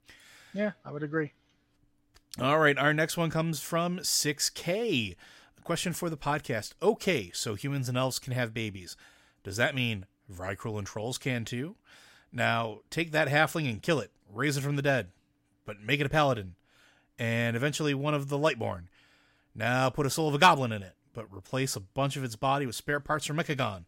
Yeah, I would agree. All right, our next one comes from Six A Question for the podcast: Okay, so humans and elves can have babies. Does that mean vrykul and trolls can too? Now take that halfling and kill it, raise it from the dead, but make it a paladin, and eventually one of the lightborn. Now put a soul of a goblin in it, but replace a bunch of its body with spare parts from Mekagon.